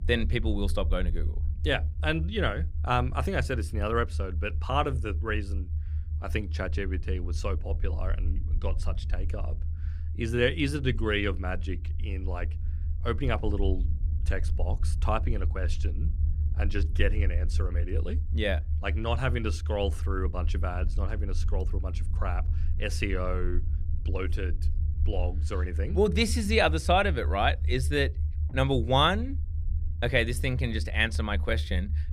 then people will stop going to Google. Yeah, and you know, um, I think I said this in the other episode, but part of the reason I think ChatGPT was so popular and got such take up is there is a degree of magic in like. Opening up a little text box, typing in a question, and just getting an answer immediately. Yeah. Like not having to scroll through a bunch of ads, not having to scroll through a bunch of crap, SEO, bloated blogs, or anything. Well, this is the other side of it, right? Is that number one, okay, this thing can just answer my question.